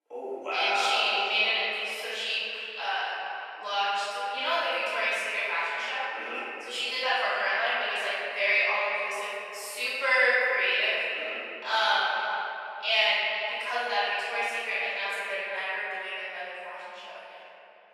Oh wow. And she made it in- so she uh. Launched, you know, like the Victoria's Secret fashion show. Mm-hmm. So she did that for her line, but it was like very all inclusive, super creative. Mm-hmm. Um, and because of that, Victoria's Secret announced that they're never doing another fashion show again.